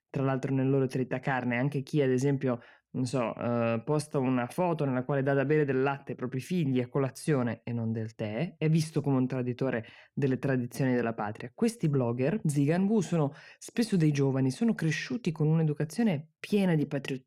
Tra l'altro nel loro tritacarne anche chi ad esempio, non so, uh, posta una foto nella quale dà da bere del latte ai propri figli a colazione e non del tè, è visto come un traditore delle tradizioni della patria. Questi blogger, Zigan Wu sono spesso dei giovani, sono cresciuti con un'educazione piena di